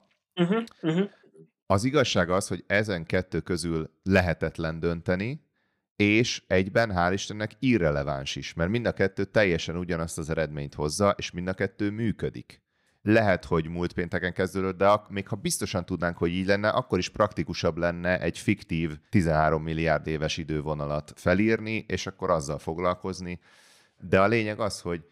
Uh-huh. Uh-huh. Az igazság az, hogy ezen kettő közül lehetetlen dönteni, és egyben, hál' Istennek, irreleváns is, mert mind a kettő teljesen ugyanazt az eredményt hozza, és mind a kettő működik. Lehet, hogy múlt pénteken kezdődött, de még ha biztosan tudnánk, hogy így lenne, akkor is praktikusabb lenne egy fiktív 13 milliárd éves idővonalat felírni, és akkor azzal foglalkozni. De a lényeg az, hogy